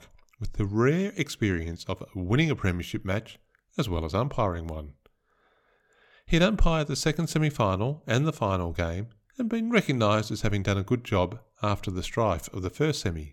with the rare experience of winning a premiership match as well as umpiring one. He had umpired the second semi final and the final game and been recognised as having done a good job after the strife of the first semi.